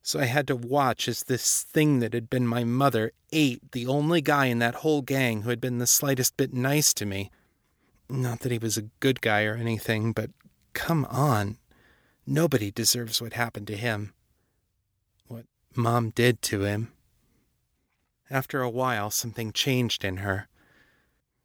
So I had to watch as this thing that had been my mother ate the only guy in that whole gang who had been the slightest bit nice to me. Not that he was a good guy or anything, but come on. Nobody deserves what happened to him. What mom did to him. After a while, something changed in her.